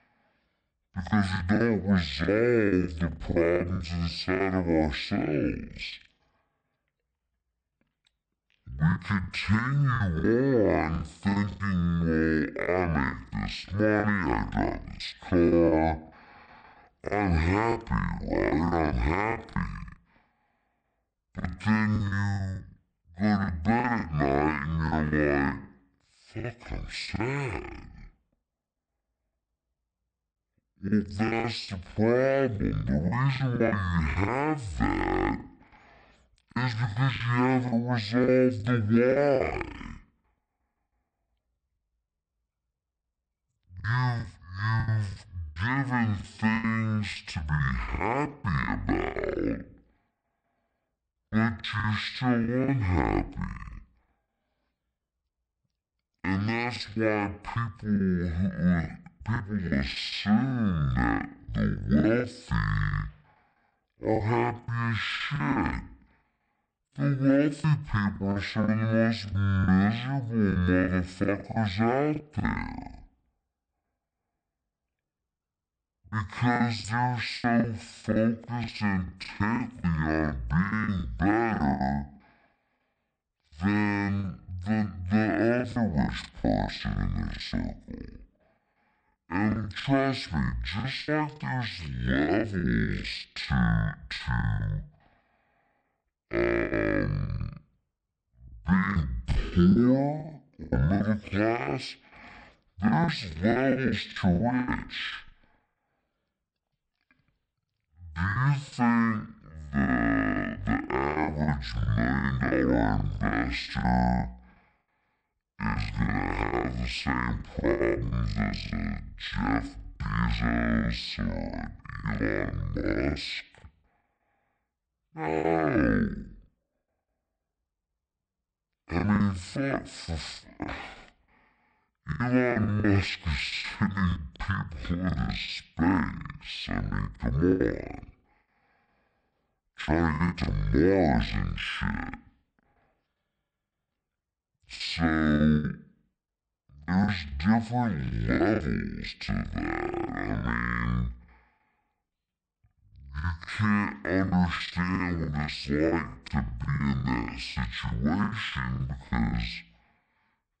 Because we don't resolve the problems inside of ourselves. We continue on thinking, well, I make this money, I drive this car, I'm happy, right? I'm happy. But then you go to bed at night and you're like, fuck, I'm sad. Well, that's the problem. The reason why you have that. Is because you haven't resolved the why. You've, you've given things to be happy about, but you're still unhappy. And that's why people, who, people assume that the wealthy are happy as shit. The wealthy people are some of the most miserable motherfuckers out there because they're so focused intently on being better than the, the other rich person in their circle. And trust me, just like there's levels to to um, being poor or middle class, there's levels to rich. Do you think the the average million dollar investor is going to have the same problems as a Jeff Bezos or an Elon Musk? No. I mean, fuck for Elon Musk is sending people into space. I mean, come on, I'm trying to get to Mars and shit. So. There's different levels to that. I mean, you can't understand what it's like to be in that situation because